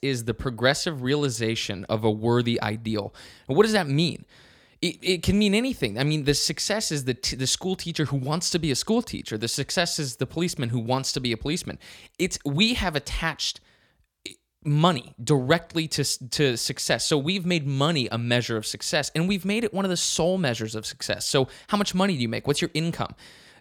is the progressive realization of a worthy ideal and what does that mean it, it can mean anything I mean the success is the t- the school teacher who wants to be a school teacher the success is the policeman who wants to be a policeman it's we have attached money directly to, to success so we've made money a measure of success and we've made it one of the sole measures of success so how much money do you make what's your income?